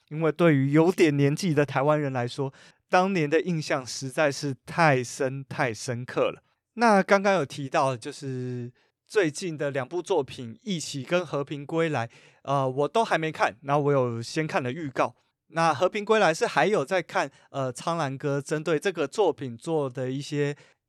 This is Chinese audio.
因为对于有点年纪的台湾人来说，当年的印象实在是太深、太深刻了。那刚刚有提到，就是最近的两部作品《一起跟《和平归来》，呃，我都还没看，那我有先看了预告。那和平归来是还有在看呃，苍兰哥针对这个作品做的一些